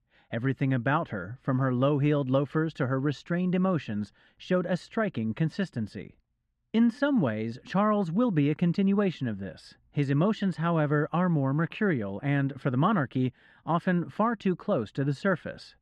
Everything about her, from her low heeled loafers to her restrained emotions, showed a striking consistency. In some ways, Charles will be a continuation of this. His emotions, however, are more mercurial and, for the monarchy, often far too close to the surface.